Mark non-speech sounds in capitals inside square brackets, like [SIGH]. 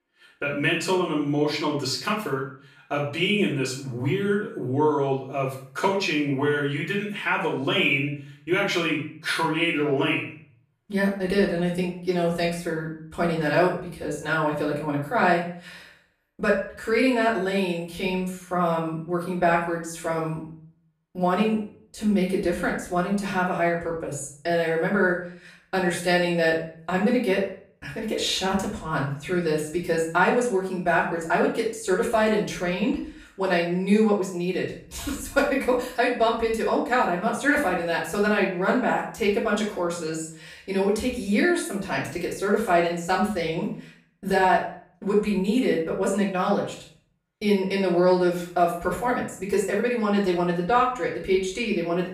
that mental and emotional discomfort of being in this weird world of coaching where you didn't have a lane. You actually created a lane. Yeah, I did. And I think, you know, thanks for pointing that out because now I feel like I want to cry. But creating that lane came from working backwards from wanting to make a difference wanting to have a higher purpose and i remember understanding that i'm going to get i'm going to get shot upon through this because i was working backwards i would get certified and trained when i knew what was needed [LAUGHS] so i'd go i'd bump into oh god i'm not certified in that so then i'd run back take a bunch of courses you know it would take years sometimes to get certified in something that would be needed but wasn't acknowledged in in the world of of performance because everybody wanted they wanted the doctorate the phd they wanted